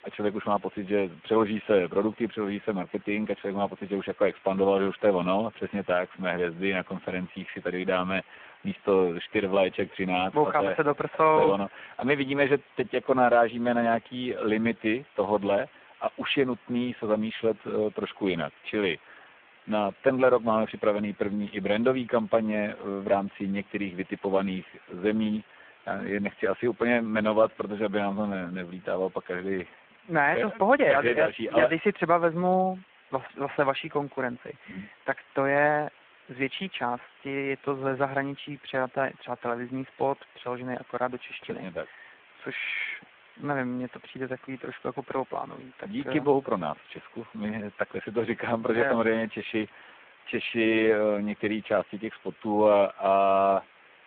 a člověk už má pocit, že přeloží se produkty, přeloží se marketing a člověk má pocit, že už jako expandoval, že už to je ono, přesně tak, jsme hvězdy na konferencích, si tady dáme místo 4 vléček 13 Boucháme a to je, se do a, to je ono. a my vidíme, že teď jako narážíme na nějaký limity tohodle a už je nutný se zamýšlet trošku jinak, čili na tenhle rok máme připravený první i brandový kampaně v rámci některých vytipovaných zemí. Já je nechci asi úplně jmenovat, protože aby nám to ne- nevlítávalo pak každý. Ne, je to v pohodě. Další, já, já, já, ale... já když si třeba vezmu va- zase vaší konkurenci, hmm. tak to je z větší části. Je to ze zahraničí přijaté třeba televizní spot, přeložený akorát do češtiny. Přesně tak. Což nevím, mně to přijde takový trošku jako prvoplánový. Tak... Díky bohu pro nás v Česku, my takhle si to říkám, protože je... samozřejmě Češi, Češi některé části těch spotů a, a,